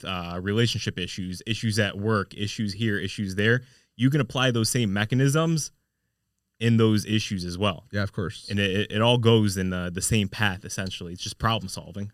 uh, relationship issues, issues at work, issues here, issues there, you can apply those same mechanisms – in those issues as well. Yeah, of course. And it, it, it all goes in the, the same path, essentially. It's just problem solving.